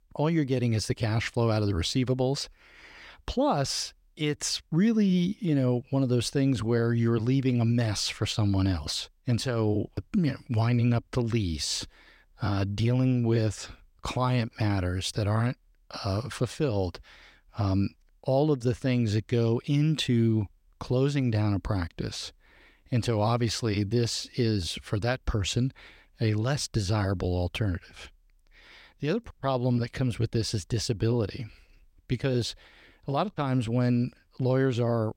all you're getting is the cash flow out of the receivables. Plus, it's really you know one of those things where you're leaving a mess for someone else, and so you know, winding up the lease, uh, dealing with client matters that aren't uh, fulfilled, um, all of the things that go into closing down a practice, and so obviously this is for that person a less desirable alternative. The other problem that comes with this is disability, because. A lot of times, when lawyers are